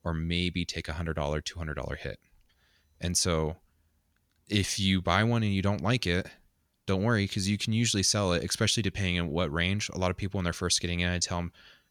or maybe take a $100, $200 hit. And so If you buy one and you don't like it, don't worry because you can usually sell it. Especially depending on what range. A lot of people when they're first getting in, I tell them